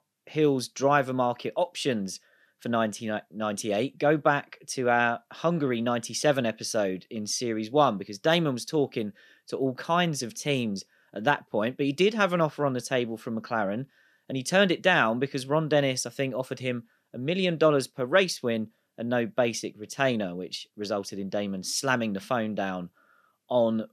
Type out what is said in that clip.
Hill's driver market options for 1998, go back to our Hungary 97 episode in Series 1 because Damon was talking to all kinds of teams at that point, but he did have an offer on the table from McLaren. And he turned it down because Ron Dennis, I think, offered him a million dollars per race win and no basic retainer, which resulted in Damon slamming the phone down on